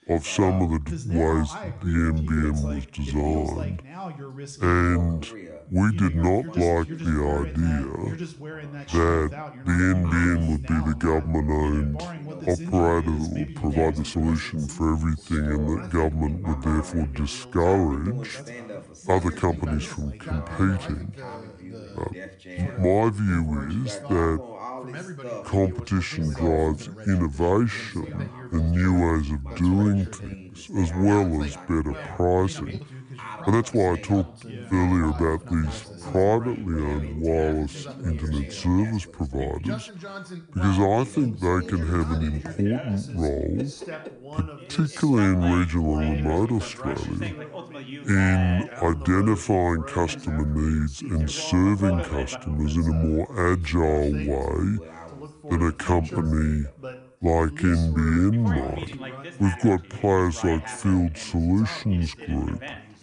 of some of the ways that the NBN was designed. And we did not like the idea that the NBN would be the government owned operator that would provide the solution for everything and that government would therefore discourage other companies from competing. Uh, my view is that. Competition drives innovation and new ways of doing things, as well as better pricing. And that's why I talked earlier about these privately owned wireless internet service providers, because I think they can have an important role, particularly in regional and remote Australia, in identifying customer needs and serving customers in a more agile way than a company like NBN might. We've got players like Field Solutions Group,